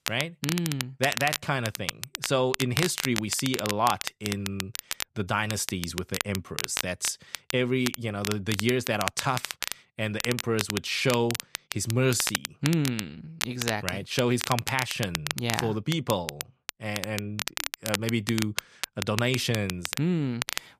right mm. that that kind of thing so in history we see a lot in the dynasties with the emperors. That's every you know the, the years that are tough, and the emperors would show his mercy, mm, exactly. Right, show his compassion yeah. for the people, and, and uh, maybe do uh, donations. Mm.